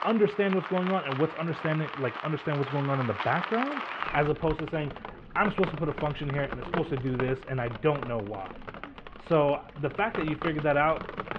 understand what's going on and what's understanding, like understand what's going on in the background, as opposed to saying, I'm supposed to put a function here and it's supposed to do this and I don't know why. So, the fact that you figured that out f-